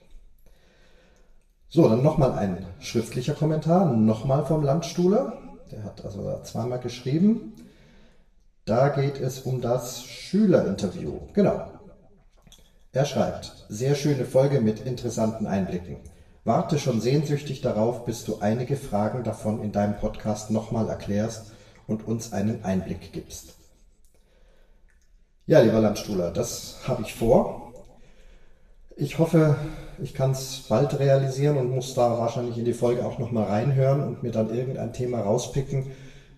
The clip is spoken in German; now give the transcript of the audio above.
So, dann nochmal ein schriftlicher Kommentar, nochmal vom Landstuhler. Der hat also zweimal geschrieben. Da geht es um das Schülerinterview. Genau. Er schreibt, sehr schöne Folge mit interessanten Einblicken. Warte schon sehnsüchtig darauf, bis du einige Fragen davon in deinem Podcast nochmal erklärst und uns einen Einblick gibst. Ja, lieber Landstuhler, das habe ich vor. Ich hoffe. Ich kann es bald realisieren und muss da wahrscheinlich in die Folge auch noch mal reinhören und mir dann irgendein Thema rauspicken,